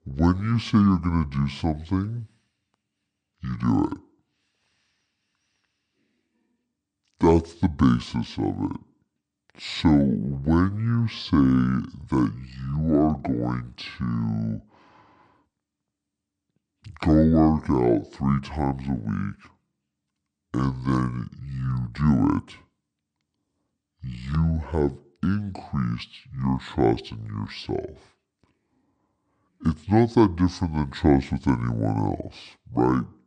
when you say you're going to do something, you do it. That's the basis of it. So, when you say that you are going to go work out three times a week and then you do it, you have increased your trust in yourself. It's not that different than trust with anyone else, right?